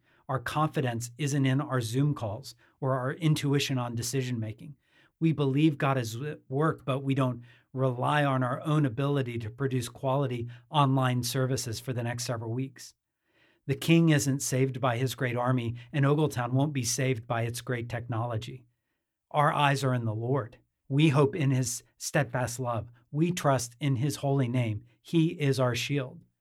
our confidence isn't in our Zoom calls or our intuition on decision making. We believe God is at work, but we don't. Rely on our own ability to produce quality online services for the next several weeks. The king isn't saved by his great army, and Ogletown won't be saved by its great technology. Our eyes are in the Lord. We hope in his steadfast love. We trust in his holy name. He is our shield.